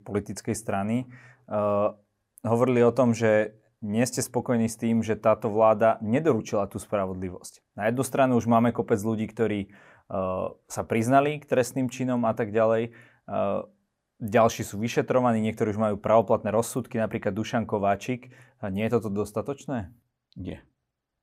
politickej strany hovorili o tom, že nie ste spokojní s tým, že táto vláda nedoručila tú spravodlivosť. Na jednu stranu už máme kopec ľudí, ktorí sa priznali k trestným činom a tak ďalej. Ďalší sú vyšetrovaní, niektorí už majú pravoplatné rozsudky, napríklad Dušan Kováčik. A Nie je toto dostatočné? Nie.